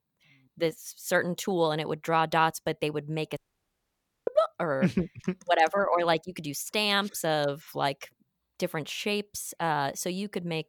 this certain tool and it would draw dots, but they would make a blah blah or whatever, or like you could do stamps of like different shapes. Uh, so you could make